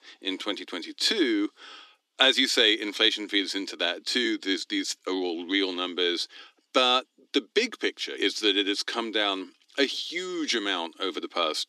in 2022. As you say, inflation feeds into that too. There's, these are all real numbers but the big picture is that it has come down a huge amount over the past